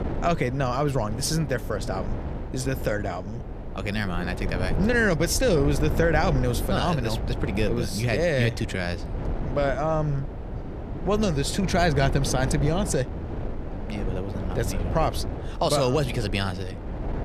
Okay, no, I was wrong. This isn't their first album. Is the third album? Okay, never mind. I take that back. No, no, no. But still, it was the third album. and It was phenomenal. it's no, pretty good. It but was, you, had, yeah. you had two tries. But um, well, no, those two tries got them signed to Beyonce. Yeah, but that wasn't. An that's a, props. Oh, but, so it was um, because of Beyonce.